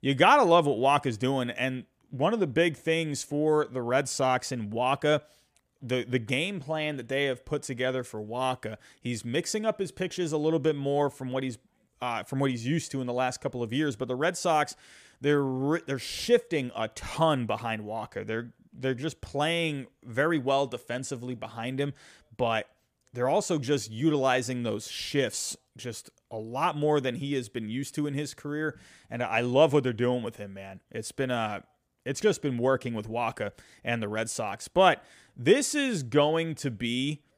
you gotta love what waka's doing and one of the big things for the red sox and waka the, the game plan that they have put together for Walker, he's mixing up his pitches a little bit more from what he's, uh, from what he's used to in the last couple of years. But the Red Sox, they're they're shifting a ton behind Walker. They're they're just playing very well defensively behind him, but they're also just utilizing those shifts just a lot more than he has been used to in his career. And I love what they're doing with him, man. It's been a it's just been working with Waka and the Red Sox. But this is going to be